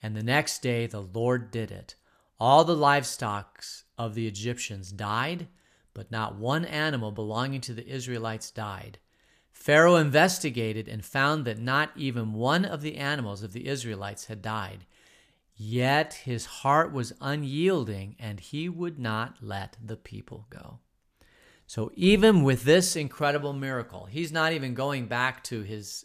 And the next day the Lord did it. All the livestock of the Egyptians died, but not one animal belonging to the Israelites died. Pharaoh investigated and found that not even one of the animals of the Israelites had died. Yet his heart was unyielding and he would not let the people go. So, even with this incredible miracle, he's not even going back to his